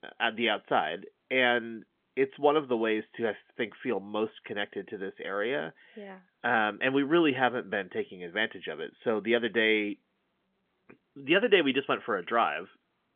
at the outside. And it's one of the ways to, I think, feel most connected to this area. Yeah. Um, and we really haven't been taking advantage of it. So the other day, the other day we just went for a drive.